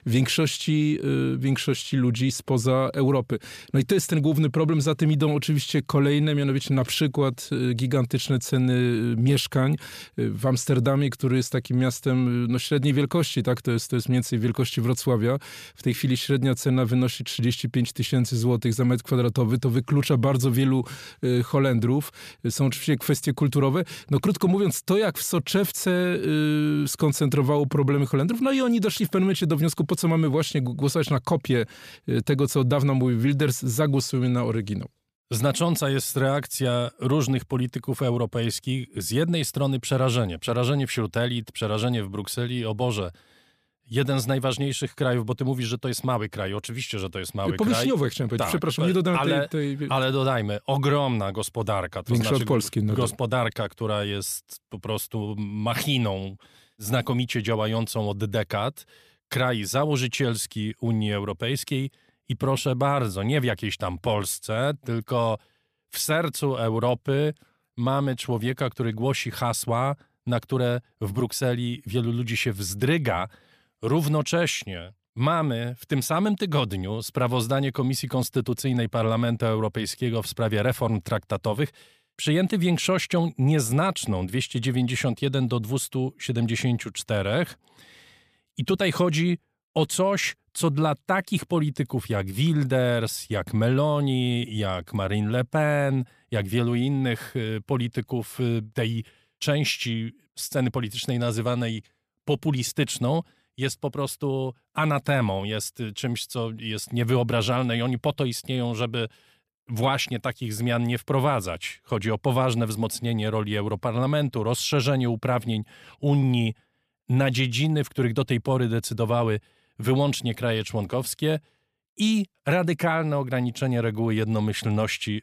większości, większości ludzi spoza Europy. No i to jest ten główny problem. Za tym idą oczywiście kolejne, mianowicie na przykład gigantyczne ceny mieszkań w Amsterdamie, który jest takim miastem no, średniej wielkości. Tak? To, jest, to jest mniej więcej wielkości Wrocławia. W tej chwili średnia cena wynosi 35 tysięcy złotych za metr kwadratowy. To wyklucza bardzo wielu y, Holendrów. Są oczywiście kwestie kulturowe. No Krótko mówiąc, to jak w soczewce y, skoncentrowało problemy Holendrów. No i oni doszli w pewnym momencie do wniosku, po co mamy właśnie głosować na kopię y, tego, co od dawna mówi Wilders. Zagłosujmy na oryginał. Znacząca jest reakcja różnych polityków europejskich. Z jednej strony przerażenie. Przerażenie wśród elit, przerażenie w Brukseli. O Boże, jeden z najważniejszych krajów, bo ty mówisz, że to jest mały kraj. Oczywiście, że to jest mały kraj. chciałem powiedzieć. Tak, Przepraszam, nie dodam ale, tej, tej... ale dodajmy, ogromna gospodarka. Większa od znaczy, Polski. No gospodarka, tak. która jest po prostu machiną, znakomicie działającą od dekad. Kraj założycielski Unii Europejskiej, i proszę bardzo, nie w jakiejś tam Polsce, tylko w sercu Europy mamy człowieka, który głosi hasła, na które w Brukseli wielu ludzi się wzdryga. Równocześnie mamy w tym samym tygodniu sprawozdanie komisji konstytucyjnej Parlamentu Europejskiego w sprawie reform traktatowych, przyjęty większością nieznaczną 291 do 274. I tutaj chodzi o coś, co dla takich polityków jak Wilders, jak Meloni, jak Marine Le Pen, jak wielu innych polityków tej części sceny politycznej nazywanej populistyczną, jest po prostu anatemą, jest czymś, co jest niewyobrażalne i oni po to istnieją, żeby właśnie takich zmian nie wprowadzać. Chodzi o poważne wzmocnienie roli Europarlamentu, rozszerzenie uprawnień Unii na dziedziny, w których do tej pory decydowały, Wyłącznie kraje członkowskie i radykalne ograniczenie reguły jednomyślności,